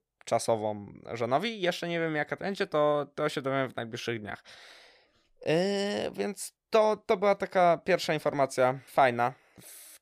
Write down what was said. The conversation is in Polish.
czasową żonowi. jeszcze nie wiem jaka to będzie, to, to się dowiemy w najbliższych dniach. Y, więc to, to była taka pierwsza informacja fajna w,